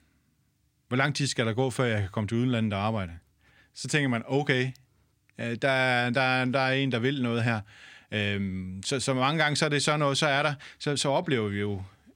hvor lang tid skal der gå, før jeg kan komme til udlandet og arbejde? så tænker man, okay, der, der, der er en, der vil noget her. Så, så mange gange så er det sådan noget, så er der, så, så oplever vi jo